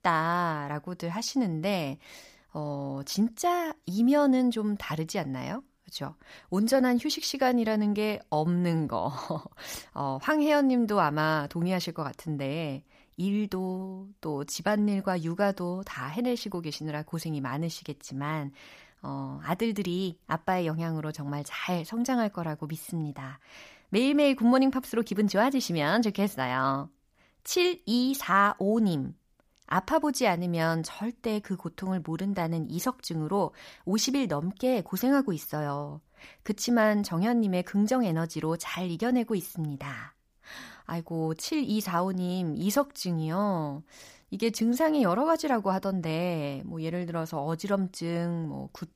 하시는데 어, 진짜 이면은 좀 다르지 않나요? 그렇죠? 온전한 휴식 시간이라는 게 없는 거. 어, 황혜연 님도 아마 동의하실 것 같은데 일도 또 집안일과 육아도 다 해내시고 계시느라 고생이 많으시겠지만 어, 아들들이 아빠의 영향으로 정말 잘 성장할 거라고 믿습니다. 매일매일 굿모닝 팝스로 기분 좋아지시면 좋겠어요. 7245님. 아파 보지 않으면 절대 그 고통을 모른다는 이석증으로 50일 넘게 고생하고 있어요. 그치만 정연님의 긍정 에너지로 잘 이겨내고 있습니다. 아이고, 7245님, 이석증이요. 이게 증상이 여러 가지라고 하던데, 뭐, 예를 들어서 어지럼증, 뭐,